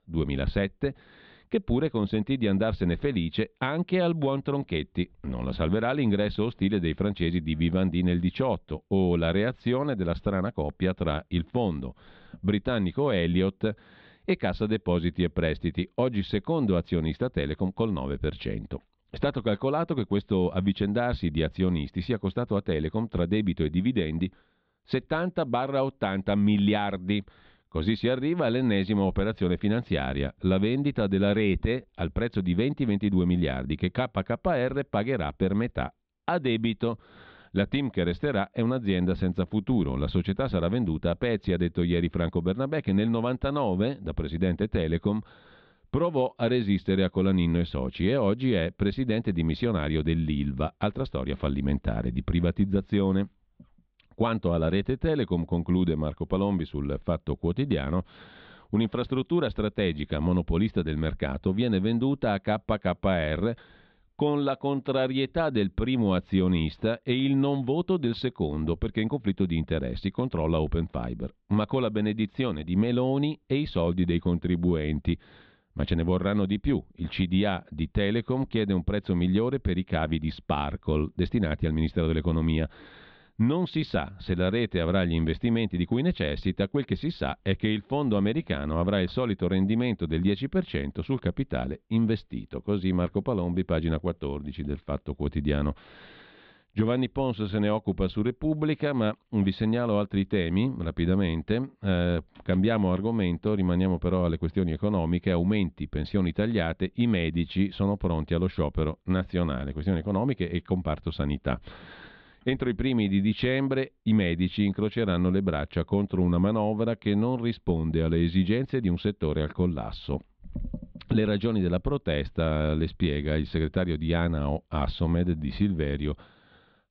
2007, che pure consentì di andarsene felice anche al buon Tronchetti. Non la salverà l'ingresso ostile dei francesi di Vivandi nel 18 o la reazione della strana coppia tra il fondo britannico Elliott e Cassa Depositi e Prestiti, oggi secondo azionista Telecom col 9%. È stato calcolato che questo avvicendarsi di azionisti sia costato a Telecom, tra debito e dividendi, 70 80 miliardi. Così si arriva all'ennesima operazione finanziaria, la vendita della rete al prezzo di 20-22 miliardi, che KKR pagherà per metà a debito. La team che resterà è un'azienda senza futuro. La società sarà venduta a pezzi, ha detto ieri Franco Bernabé, che nel 99, da presidente Telecom, provò a resistere a Colaninno e Soci e oggi è presidente dimissionario dell'ILVA. Altra storia fallimentare di privatizzazione. Quanto alla rete Telecom, conclude Marco Palombi sul Fatto Quotidiano, un'infrastruttura strategica monopolista del mercato viene venduta a KKR con la contrarietà del primo azionista e il non voto del secondo perché in conflitto di interessi controlla Open Fiber, ma con la benedizione di Meloni e i soldi dei contribuenti. Ma ce ne vorranno di più, il CDA di Telecom chiede un prezzo migliore per i cavi di Sparkle destinati al Ministero dell'Economia. Non si sa se la rete avrà gli investimenti di cui necessita, quel che si sa è che il fondo americano avrà il solito rendimento del 10% sul capitale investito. Così Marco Palombi, pagina 14 del Fatto Quotidiano. Giovanni Pons se ne occupa su Repubblica, ma vi segnalo altri temi rapidamente. Eh, cambiamo argomento, rimaniamo però alle questioni economiche, aumenti, pensioni tagliate, i medici sono pronti allo sciopero nazionale, questioni economiche e comparto sanità. Entro i primi di dicembre i medici incroceranno le braccia contro una manovra che non risponde alle esigenze di un settore al collasso. Le ragioni della protesta le spiega il segretario di Anao ASSOMED di Silverio